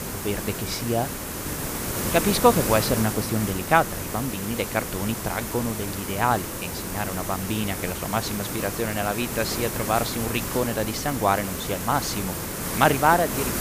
o verde che sia? Capisco che può essere una questione delicata, i bambini dei cartoni traggono degli ideali e insegnare a una bambina che la sua massima aspirazione nella vita sia trovarsi un riccone da dissanguare non sia il massimo, ma arrivare